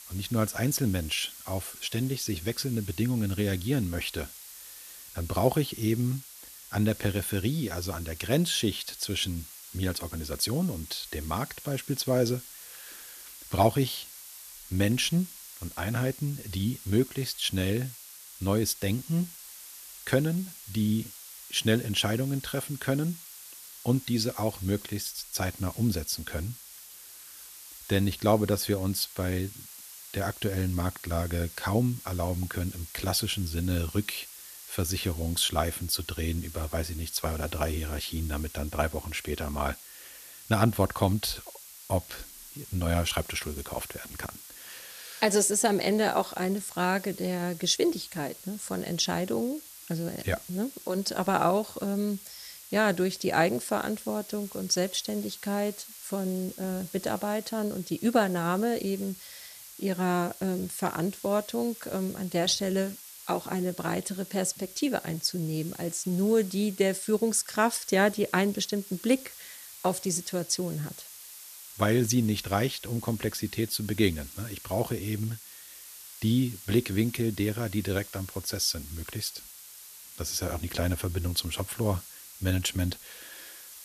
und nicht nur als Einzelmensch auf ständig sich wechselnde Bedingungen reagieren möchte, dann brauche ich eben an der Peripherie, also an der Grenzschicht zwischen mir als Organisation und dem Markt beispielsweise, brauche ich Menschen und Einheiten, die möglichst schnell neues Denken, Können, die schnell Entscheidungen treffen können und diese auch möglichst zeitnah umsetzen können. Denn ich glaube, dass wir uns bei der aktuellen Marktlage kaum erlauben können, im klassischen Sinne Rückversicherungsschleifen zu drehen über, weiß ich nicht, zwei oder drei Hierarchien, damit dann drei Wochen später mal eine Antwort kommt, ob ein neuer Schreibtischstuhl gekauft werden kann. Also es ist am Ende auch eine Frage der Geschwindigkeit von Entscheidungen. Also, ja. ne? und aber auch, ähm, ja, durch die Eigenverantwortung und Selbstständigkeit von äh, Mitarbeitern und die Übernahme eben ihrer ähm, Verantwortung ähm, an der Stelle auch eine breitere Perspektive einzunehmen, als nur die der Führungskraft, ja, die einen bestimmten Blick auf die Situation hat. Weil sie nicht reicht, um Komplexität zu begegnen. Ne? Ich brauche eben die Blickwinkel derer, die direkt am Prozess sind, möglichst. Das ist ja auch eine kleine Verbindung zum Shopfloor-Management.